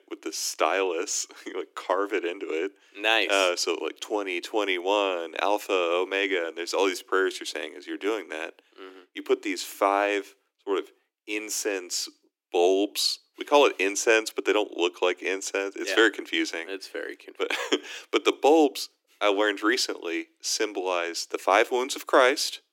with the stylus, you like carve it into it. Nice. Uh, so, like 2021, 20, Alpha, Omega, and there's all these prayers you're saying as you're doing that. Mm-hmm. You put these five sort of incense bulbs. We call it incense, but they don't look like incense. It's yeah. very confusing. It's very confusing. But, but the bulbs I learned recently symbolize the five wounds of Christ